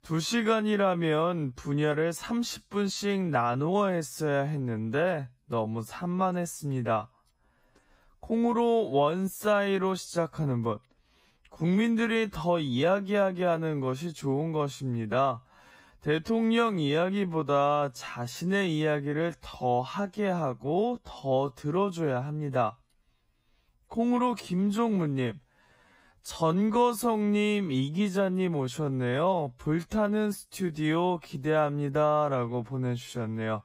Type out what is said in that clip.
2 시간이라면 분야를 30분씩 나누어 했어야 했는데, 너무 산만했습니다. 콩으로 원사이로 시작하는 분. 국민들이 더 이야기하게 하는 것이 좋은 것입니다. 대통령 이야기보다 자신의 이야기를 더 하게 하고, 더 들어줘야 합니다. 콩으로 김종문님. 전거성님, 이 기자님 오셨네요. 불타는 스튜디오 기대합니다. 라고 보내주셨네요.